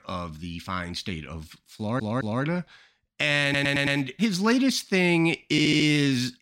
of the fine state of Florida, and his latest thing is.